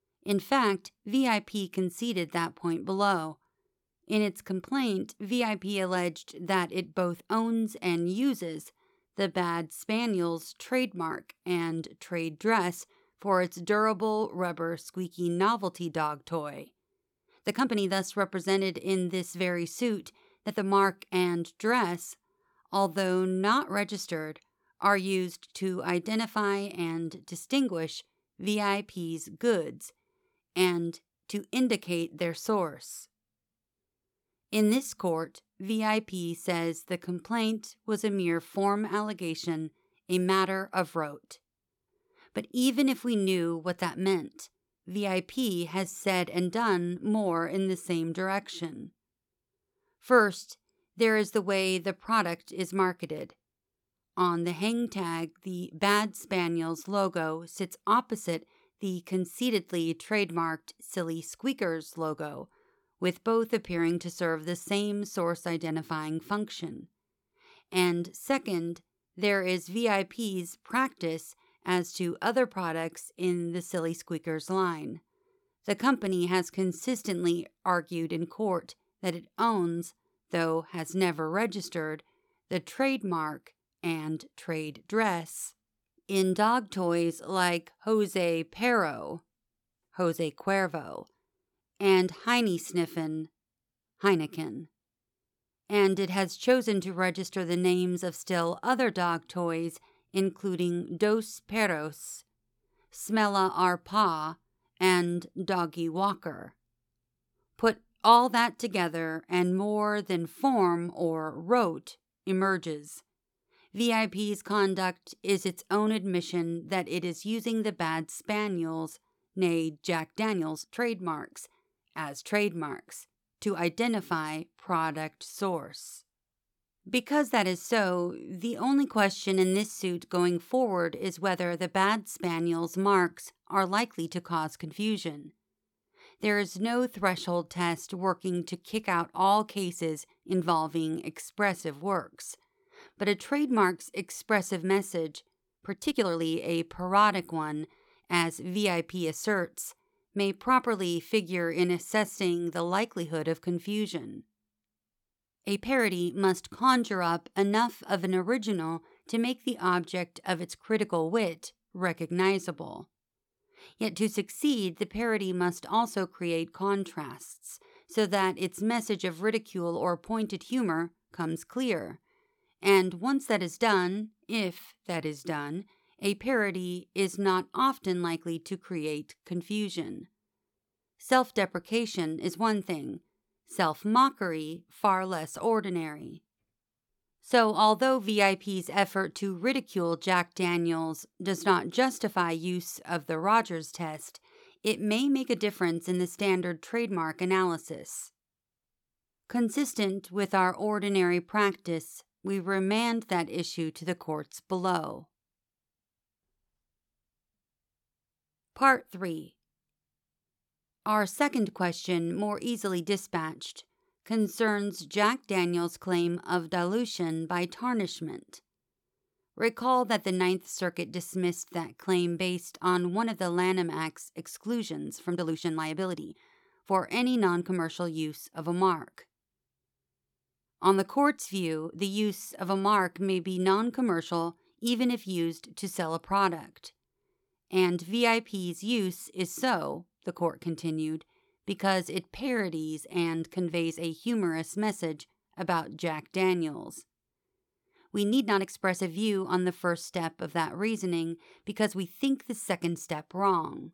In fact, VIP conceded that point below. In its complaint, VIP alleged that it both owns and uses the Bad Spaniel's trademark and trade dress for its durable, rubber, squeaky novelty dog toy. The company thus represented in this very suit that the mark and dress, although not registered, are used to identify and distinguish VIP's goods. And to indicate their source. In this court, VIP says the complaint was a mere form allegation, a matter of rote. But even if we knew what that meant, VIP has said and done more in the same direction. First, there is the way the product is marketed. On the hang tag, the Bad Spaniels logo sits opposite. The conceitedly trademarked Silly Squeakers logo, with both appearing to serve the same source identifying function. And second, there is VIP's practice as to other products in the Silly Squeakers line. The company has consistently argued in court that it owns, though has never registered, the trademark and trade dress in dog toys like Jose Perro, Jose Cuervo, and Heine Sniffen, Heineken. And it has chosen to register the names of still other dog toys, including Dos Perros, Smella Arpa, and Doggy Walker. Put all that together, and more than form or rote emerges. VIP's conduct is its own admission that it is using the Bad Spaniel's, nay Jack Daniel's, trademarks as trademarks to identify product source. Because that is so, the only question in this suit going forward is whether the Bad Spaniel's marks are likely to cause confusion. There is no threshold test working to kick out all cases involving expressive works. But a trademark's expressive message, particularly a parodic one, as V.I.P. asserts, may properly figure in assessing the likelihood of confusion. A parody must conjure up enough of an original to make the object of its critical wit recognizable. Yet to succeed, the parody must also create contrasts, so that its message of ridicule or pointed humor comes clear. And once that is done, if that is done, a parody is not often likely to create confusion. Self deprecation is one thing, self mockery, far less ordinary. So, although VIP's effort to ridicule Jack Daniels does not justify use of the Rogers test, it may make a difference in the standard trademark analysis. Consistent with our ordinary practice, we remand that issue to the courts below. Part 3. Our second question, more easily dispatched, concerns Jack Daniels' claim of dilution by tarnishment. Recall that the Ninth Circuit dismissed that claim based on one of the Lanham Act's exclusions from dilution liability for any non commercial use of a mark. On the court's view, the use of a mark may be non commercial even if used to sell a product. And VIP's use is so, the court continued, because it parodies and conveys a humorous message about Jack Daniels. We need not express a view on the first step of that reasoning because we think the second step wrong.